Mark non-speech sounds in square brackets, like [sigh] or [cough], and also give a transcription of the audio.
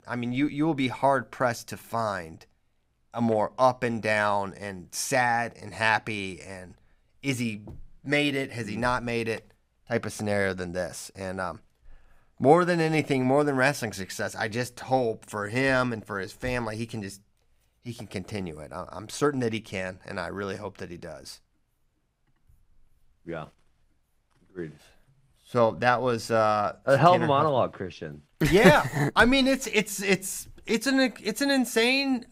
I mean, you you will be hard pressed to find a more up and down and sad and happy and is he made it? Has he not made it? Type of scenario than this. And um, more than anything, more than wrestling success, I just hope for him and for his family, he can just he can continue it. I'm certain that he can, and I really hope that he does. Yeah. So that was uh, a hell of a monologue, husband. Christian. Yeah, [laughs] I mean, it's it's it's it's an it's an insane